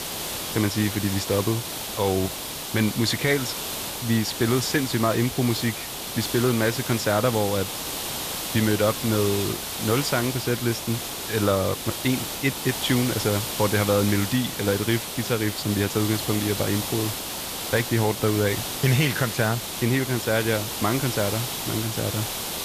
kan man sige, fordi vi stoppede. Og, men musikalsk, vi spillede sindssygt meget impro-musik. Vi spillede en masse koncerter, hvor at vi mødte op med nul sange på sætlisten, eller en, et, et tune, altså, hvor det har været en melodi eller et riff, guitar som vi har taget udgangspunkt i og bare improet rigtig hårdt derudaf. En hel koncert? En hel koncert, ja. Mange koncerter. Mange koncerter.